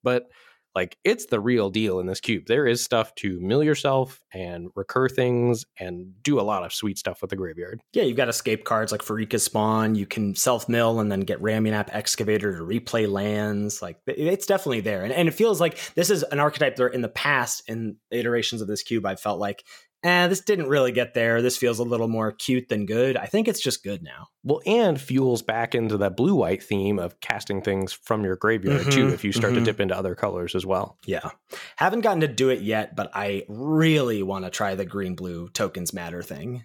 But like it's the real deal in this cube. There is stuff to mill yourself and recur things and do a lot of sweet stuff with the graveyard. Yeah, you've got escape cards like Farika Spawn. You can self mill and then get app Excavator to replay lands. Like it's definitely there, and, and it feels like this is an archetype that in the past in iterations of this cube, I felt like. Uh, eh, this didn't really get there. This feels a little more cute than good. I think it's just good now. Well, and fuels back into that blue-white theme of casting things from your graveyard mm-hmm. too, if you start mm-hmm. to dip into other colors as well. Yeah. yeah. Haven't gotten to do it yet, but I really want to try the green blue tokens matter thing.